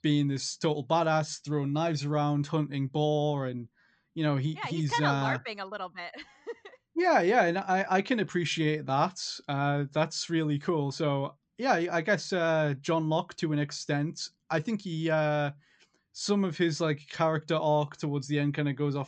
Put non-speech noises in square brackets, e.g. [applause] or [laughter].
being this total badass, throwing knives around, hunting boar, and you know he—he's yeah, he's kind of uh, larping a little bit. [laughs] yeah, yeah, and I I can appreciate that. Uh, that's really cool. So yeah, I guess uh John Locke, to an extent, I think he uh some of his like character arc towards the end kind of goes